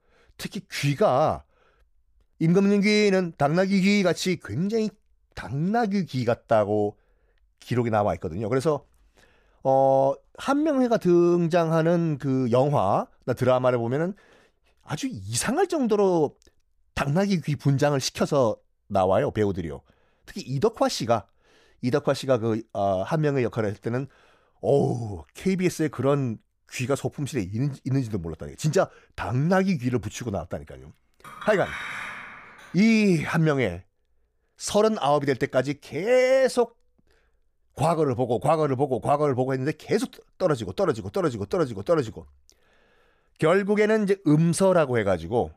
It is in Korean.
특히 귀가 임금님 귀는 당나귀 귀같이 굉장히 당나귀 귀 같다고 기록이 나와 있거든요 그래서 어한 명회가 등장하는 그 영화나 드라마를 보면은 아주 이상할 정도로 당나귀 귀 분장을 시켜서 나와요. 배우들이요. 특히 이덕화 씨가 이덕화 씨가 그 어~ 한 명의 역할을 했을 때는 어 KBS에 그런 귀가 소품실에 있는, 있는지도 몰랐다니까요. 진짜 당나귀 귀를 붙이고 나왔다니까요. 하여간 이한 명의 39이 될 때까지 계속 과거를 보고, 과거를 보고, 과거를 보고 했는데 계속 떨어지고, 떨어지고, 떨어지고, 떨어지고, 떨어지고. 결국에는 이제 음서라고 해가지고